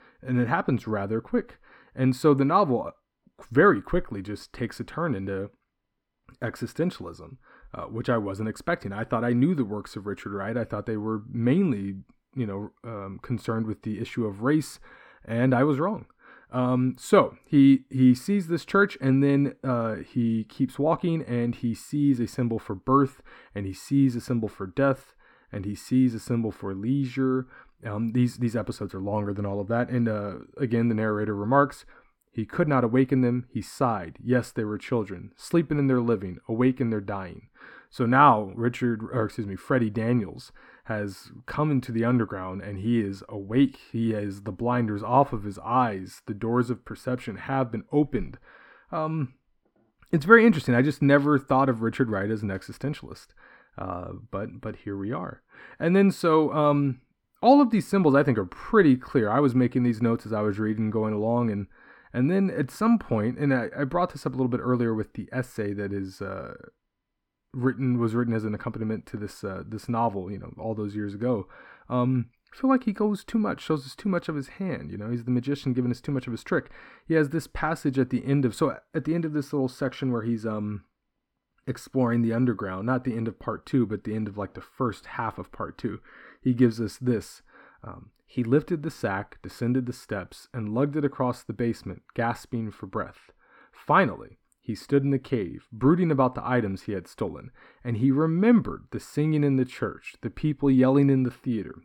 and it happens rather quick. And so the novel very quickly just takes a turn into existentialism. Uh, which I wasn't expecting. I thought I knew the works of Richard Wright. I thought they were mainly, you know, um, concerned with the issue of race, and I was wrong. Um, so he he sees this church and then uh, he keeps walking and he sees a symbol for birth and he sees a symbol for death, and he sees a symbol for leisure. Um, these these episodes are longer than all of that. And uh, again, the narrator remarks, he could not awaken them. He sighed. Yes, they were children, sleeping in their living, awake in their dying. So now, Richard, or excuse me, Freddie Daniels has come into the underground, and he is awake. He has the blinders off of his eyes. The doors of perception have been opened. Um, it's very interesting. I just never thought of Richard Wright as an existentialist. Uh, but, but here we are. And then so, um, all of these symbols I think are pretty clear. I was making these notes as I was reading, going along, and and then at some point, and I, I brought this up a little bit earlier with the essay that is uh, written was written as an accompaniment to this uh, this novel, you know, all those years ago. Um, I Feel like he goes too much, shows us too much of his hand. You know, he's the magician giving us too much of his trick. He has this passage at the end of so at the end of this little section where he's um, exploring the underground. Not the end of part two, but the end of like the first half of part two. He gives us this. Um, he lifted the sack, descended the steps, and lugged it across the basement, gasping for breath. Finally, he stood in the cave, brooding about the items he had stolen, and he remembered the singing in the church, the people yelling in the theater,